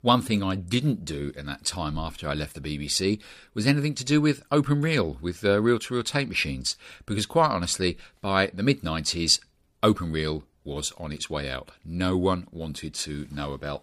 one thing I didn't do in that time after I left the BBC was anything to do with open reel, with the uh, reel to reel tape machines. Because quite honestly, by the mid 90s, open reel was on its way out. No one wanted to know about